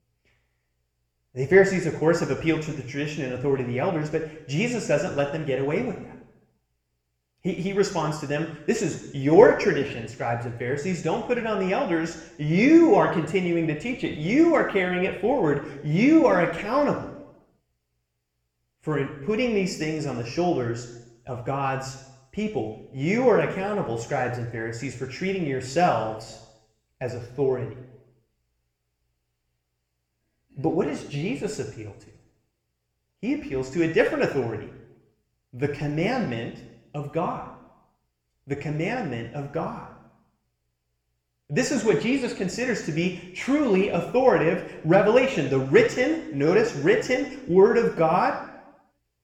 The Pharisees, of course, have appealed to the tradition and authority of the elders, but Jesus doesn't let them get away with that. He responds to them, This is your tradition, scribes and Pharisees. Don't put it on the elders. You are continuing to teach it. You are carrying it forward. You are accountable for putting these things on the shoulders of God's people. You are accountable, scribes and Pharisees, for treating yourselves as authority. But what does Jesus appeal to? He appeals to a different authority the commandment of god the commandment of god this is what jesus considers to be truly authoritative revelation the written notice written word of god